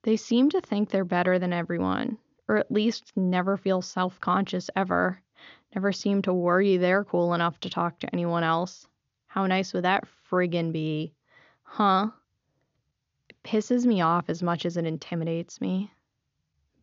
They seem to think they're better than everyone. Or at least never feel self conscious ever. Never seem to worry they're cool enough to talk to anyone else. How nice would that friggin' be? Huh? It pisses me off as much as it intimidates me.